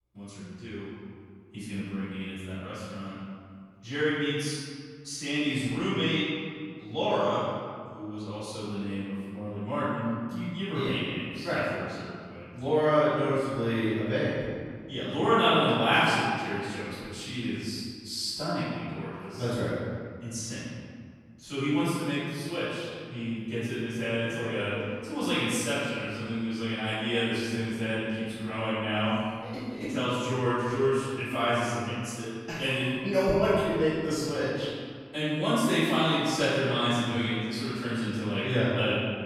wants her to do. He's going to bring Nina to that restaurant. Jerry meets Sandy's roommate, Laura, who was also the name of Marley Martin. You, you repeat yeah. names right. after a certain point. Laura, noticeably a babe. Yeah. Laura not only laughs at Jerry's jokes, but she is stunningly gorgeous. That's right. Insane. So he wants to make the switch. He gets it in his head. It's like a it's almost like Inception or something there's like an idea that's just in his head and it keeps growing now. He tells George. George advises against it and it, no one can make the switch. And once they finally set their minds to doing it, it sort of turns into like yeah. a